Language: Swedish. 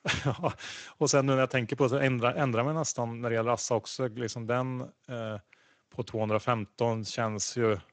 Och sen nu när jag tänker på att ändra ändrar mig nästan när det gäller Assa också. Liksom Den eh, på 215 känns ju...